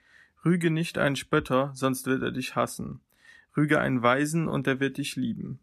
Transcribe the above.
Rüge nicht einen Spötter, sonst wird er dich hassen. Rüge einen Weisen, und er wird dich lieben.